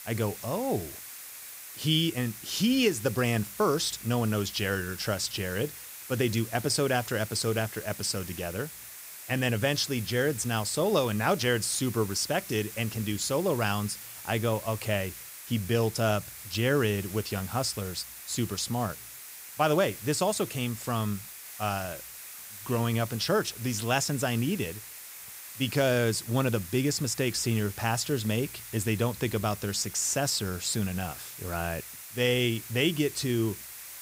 I go, oh, he and he is the brand first. No one knows Jared or trusts Jared, but they do episode after episode after episode together. And then eventually Jared's now solo, and now Jared's super respected and can do solo rounds. I go, okay, he built up Jared with young hustlers, super smart. By the way, this also came from uh, growing up in church; these lessons I needed because one of the biggest mistakes senior pastors make is they don't think about their successor soon enough. you right. They they get to